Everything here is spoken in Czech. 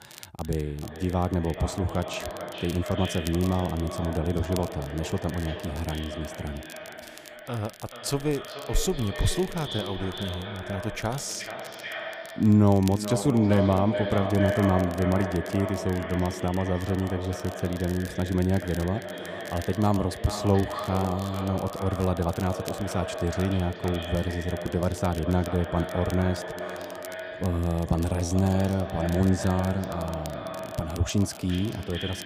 aby divák nebo posluchač ty informace vnímal a něco mu dali do života. Nešlo tam o nějaký hraní z mé strany. A co vy osobně posloucháte audioknihy? Máte na to čas? No, moc času nemám, popravdě na to mám dvě malé děti, ty jsou doma s náma zavření, takže se celý den jim snažíme nějak věnovat. Ale teď mám rozposloucháno od Orvela 1984 nějakou verzi z roku 1991, kde je pan Ornest, pan Rezner, pan Monzar a pan Hrušinský, a to je teda